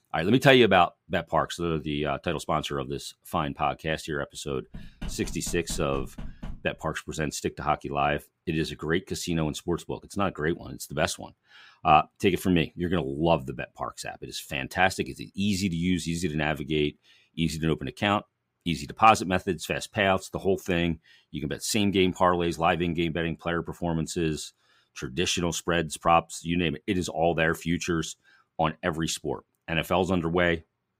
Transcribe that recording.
right let me tell you about bet parks they're the uh, title sponsor of this fine podcast here episode 66 of Bet Parks Presents, stick to Hockey Live. It is a great casino and sports book. It's not a great one, it's the best one. Uh, take it from me. You're gonna love the Bet Parks app. It is fantastic. It's easy to use, easy to navigate, easy to open account, easy deposit methods, fast payouts, the whole thing. You can bet same game parlays, live in-game betting, player performances, traditional spreads, props, you name it. It is all there, futures on every sport. NFL's underway,